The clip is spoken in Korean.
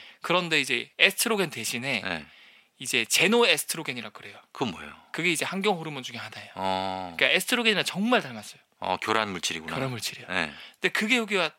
그런데 이제 에스트로겐 대신에 네. 이제 제노에스트로겐이라 그래요. 그 뭐예요? 그게 이제 환경 호르몬 중에 하나예요. 어. 그러니까 에스트로겐이랑 정말 닮았어요. 어 교란 물질이구나. 교란 물질이요 네. 근데 그게 여기가